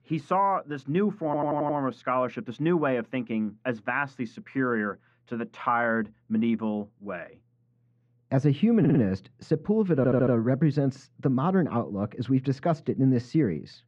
He saw this new form of scholarship, this new way of thinking, as vastly superior to the tired medieval way. As a humanist, Sepulveda represents the modern outlook as we've discussed it in this series.